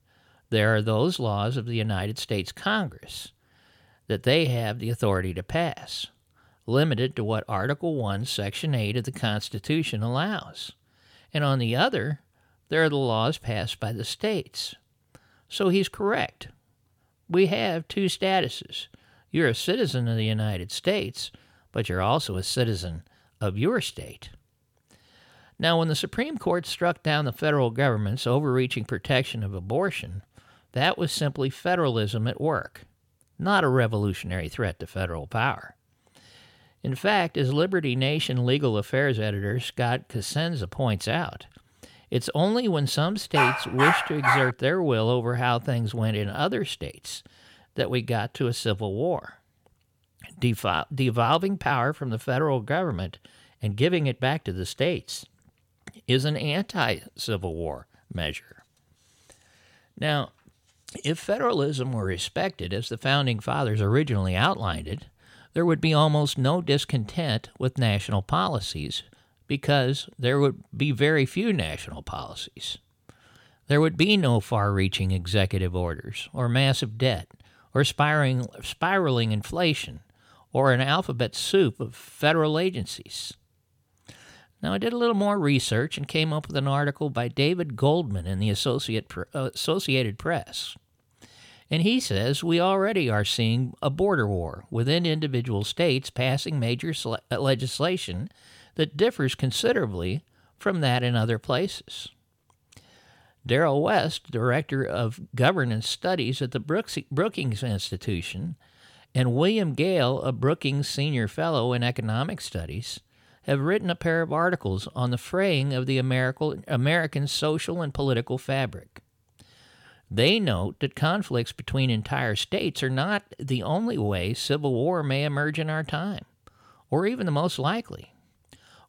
there are those laws of the United States Congress that they have the authority to pass limited to what article 1 section 8 of the constitution allows and on the other there are the laws passed by the states so he's correct we have two statuses you're a citizen of the United States but you're also a citizen of your state now, when the Supreme Court struck down the federal government's overreaching protection of abortion, that was simply federalism at work, not a revolutionary threat to federal power. In fact, as Liberty Nation legal affairs editor Scott Cosenza points out, it's only when some states wish to exert their will over how things went in other states that we got to a civil war. De- devolving power from the federal government and giving it back to the states. Is an anti Civil War measure. Now, if federalism were respected as the Founding Fathers originally outlined it, there would be almost no discontent with national policies, because there would be very few national policies. There would be no far reaching executive orders, or massive debt, or spiraling inflation, or an alphabet soup of federal agencies. Now I did a little more research and came up with an article by David Goldman in the Associated Press. And he says, we already are seeing a border war within individual states passing major legislation that differs considerably from that in other places. Daryl West, Director of Governance Studies at the Brookings Institution, and William Gale, a Brookings Senior Fellow in Economic Studies, have written a pair of articles on the fraying of the American social and political fabric. They note that conflicts between entire states are not the only way civil war may emerge in our time, or even the most likely.